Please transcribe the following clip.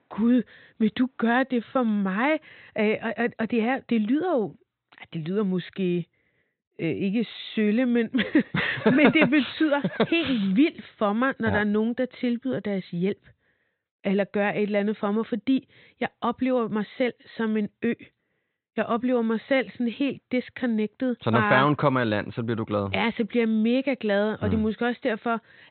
Gud, vil du gør det for mig? Og, og, og det, er, det lyder jo, det lyder måske ikke sølle, men, men det betyder helt vildt for mig, når ja. der er nogen, der tilbyder deres hjælp eller gøre et eller andet for mig, fordi jeg oplever mig selv som en ø. Jeg oplever mig selv sådan helt disconnected. Så når færgen kommer i land, så bliver du glad? Ja, så bliver jeg mega glad. Og mm. det er måske også derfor,